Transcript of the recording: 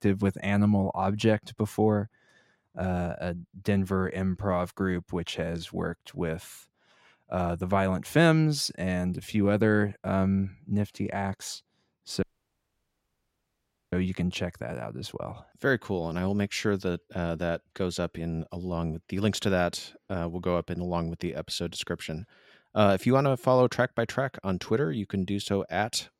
with Animal Object before, uh, a Denver improv group, which has worked with. Uh, the Violent Femmes and a few other um, nifty acts. So you can check that out as well. Very cool. And I will make sure that uh, that goes up in along with the links to that uh, will go up in along with the episode description. Uh, if you want to follow Track by Track on Twitter, you can do so at